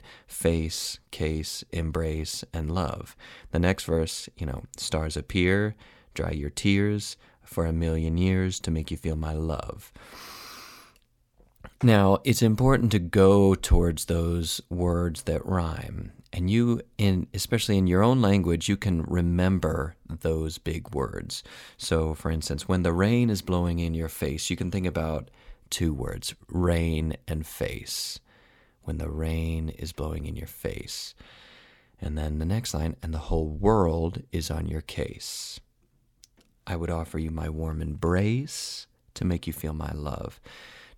Face, case, embrace, and love. The next verse, you know, stars appear, dry your tears for a million years to make you feel my love. Now, it's important to go towards those words that rhyme. And you, in, especially in your own language, you can remember those big words. So, for instance, when the rain is blowing in your face, you can think about two words rain and face. When the rain is blowing in your face. And then the next line, and the whole world is on your case. I would offer you my warm embrace to make you feel my love